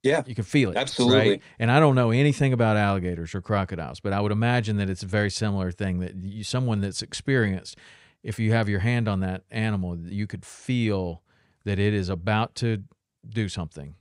yeah, you can feel it absolutely. Right? And I don't know anything about alligators or crocodiles, but I would imagine that it's a very similar thing. That you, someone that's experienced, if you have your hand on that animal, you could feel. That it is about to do something.